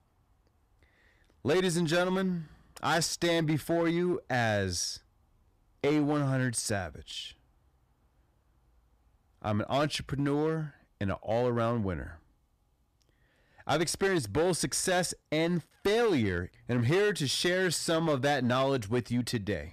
Ladies and gentlemen, I stand before you as A100 Savage. I'm an entrepreneur and an all around winner. I've experienced both success and failure, and I'm here to share some of that knowledge with you today.